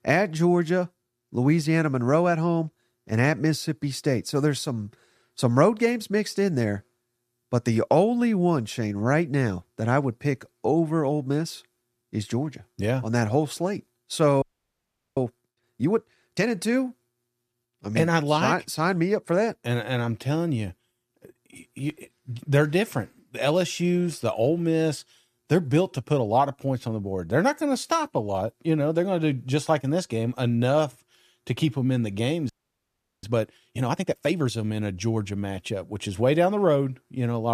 at Georgia, Louisiana Monroe at home, and at Mississippi State. So there's some some road games mixed in there, but the only one, Shane, right now that I would pick over Old Miss is Georgia. Yeah. on that whole slate. So you would ten and two. I mean, and I like, sign, sign me up for that. And and I'm telling you, you they're different. The LSU's, the Ole Miss they're built to put a lot of points on the board. They're not going to stop a lot, you know. They're going to do just like in this game enough to keep them in the games, but you know, I think that favors them in a Georgia matchup, which is way down the road. You know, a